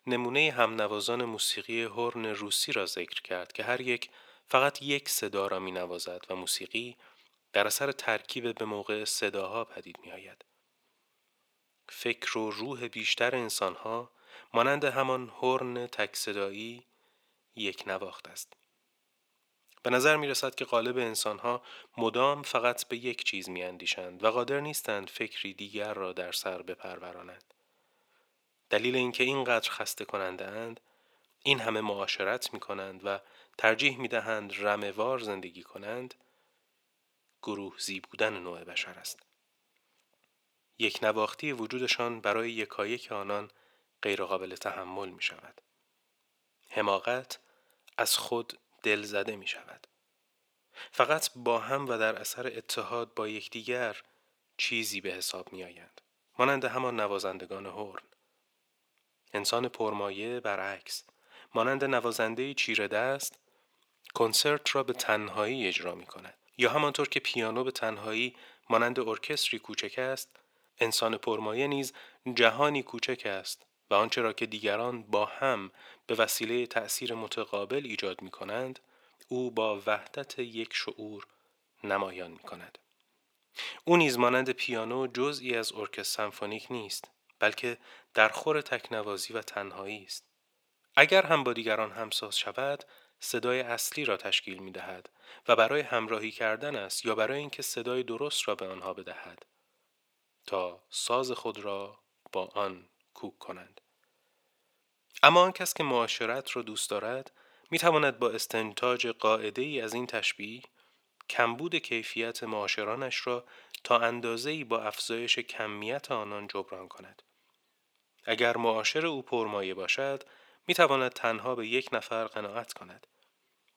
نمونه هم نوازان موسیقی هرن روسی را ذکر کرد که هر یک فقط یک صدا را می نوازد و موسیقی در اثر ترکیب به موقع صداها پدید می آید. فکر و روح بیشتر انسانها مانند همان هورن تک صدایی یک نواخت است. به نظر می رسد که قالب انسانها مدام فقط به یک چیز می اندیشند و قادر نیستند فکری دیگر را در سر بپرورانند. دلیل اینکه اینقدر خسته کننده اند، این همه معاشرت می کنند و ترجیح می دهند رموار زندگی کنند، گروه زیبودن بودن نوع بشر است. یک نواختی وجودشان برای یکایی که آنان غیرقابل تحمل می شود. حماقت از خود دل زده می شود. فقط با هم و در اثر اتحاد با یکدیگر چیزی به حساب می آیند. مانند همان نوازندگان هورن. انسان پرمایه برعکس. مانند نوازنده چیره دست کنسرت را به تنهایی اجرا می کند. یا همانطور که پیانو به تنهایی مانند ارکستری کوچک است، انسان پرمایه نیز جهانی کوچک است و آنچه را که دیگران با هم به وسیله تأثیر متقابل ایجاد می کنند، او با وحدت یک شعور نمایان می کند. او نیز مانند پیانو جزئی از ارکستر سمفونیک نیست بلکه در خور تکنوازی و تنهایی است. اگر هم با دیگران همساز شود صدای اصلی را تشکیل می دهد و برای همراهی کردن است یا برای اینکه صدای درست را به آنها بدهد تا ساز خود را با آن کوک کنند. اما آن کس که معاشرت را دوست دارد می تواند با استنتاج قاعده ای از این تشبیه کمبود کیفیت معاشرانش را تا اندازه ای با افزایش کمیت آنان جبران کند. اگر معاشر او پرمایه باشد می تواند تنها به یک نفر قناعت کند.